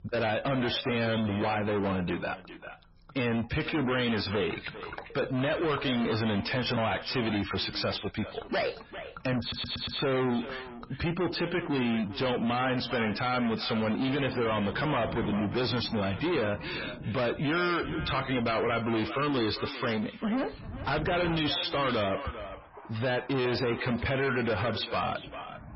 that I understand why they want to do that. And pick your brain is vague, but networking is an intentional activity for successful people. Right. And so People typically don't mind spending time with someone, even if they're on the come up with a new business, new idea. But you're talking about what I believe firmly is the framing. Mm-hmm. I've got a new startup that is a competitor to HubSpot.